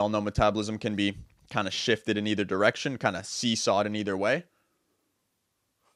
all know metabolism can be kind of shifted in either direction, kind of seesawed in either way.